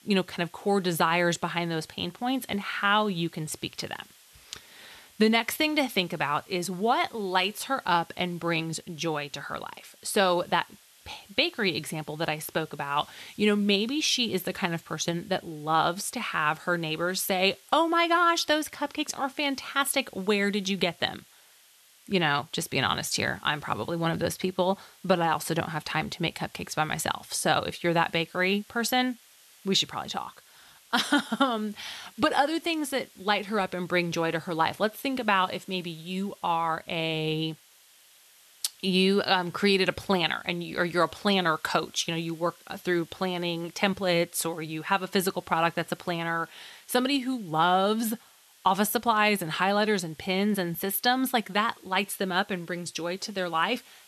you know, kind of core desires behind those pain points and how you can speak to them. The next thing to think about is what lights her up and brings joy to her life. So that. Bakery example that I spoke about, you know, maybe she is the kind of person that loves to have her neighbors say, Oh my gosh, those cupcakes are fantastic. Where did you get them? You know, just being honest here, I'm probably one of those people, but I also don't have time to make cupcakes by myself. So if you're that bakery person, we should probably talk. Um, But other things that light her up and bring joy to her life, let's think about if maybe you are a you um, created a planner, and you, or you're a planner coach. You know you work through planning templates, or you have a physical product that's a planner. Somebody who loves office supplies and highlighters and pins and systems like that lights them up and brings joy to their life.